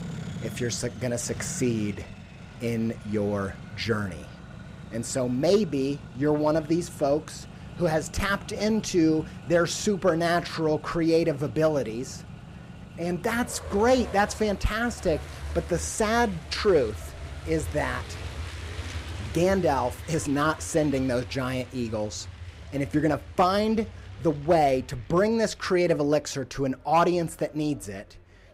if you're su- gonna succeed in your journey. And so maybe you're one of these folks who has tapped into their supernatural creative abilities. And that's great, that's fantastic. But the sad truth is that Gandalf is not sending those giant eagles. And if you're gonna find the way to bring this creative elixir to an audience that needs it,